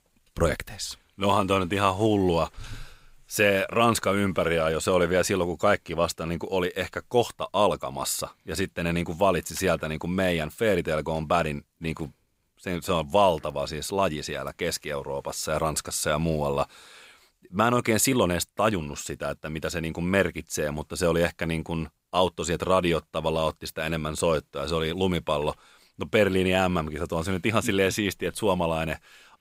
projekteissa? Nohan toinen ihan hullua. Se Ranska ympäri jo se oli vielä silloin, kun kaikki vasta niin kun oli ehkä kohta alkamassa. Ja sitten ne niin valitsi sieltä niin meidän Fairytale Tale Gone Badin niin se, se on valtava siis, laji siellä Keski-Euroopassa ja Ranskassa ja muualla. Mä en oikein silloin edes tajunnut sitä, että mitä se niin kuin, merkitsee, mutta se oli ehkä niin autto siitä, että tavalla otti sitä enemmän soittoa. Ja se oli lumipallo. No Berliini MM-kisat on se nyt ihan silleen siistiä, että suomalainen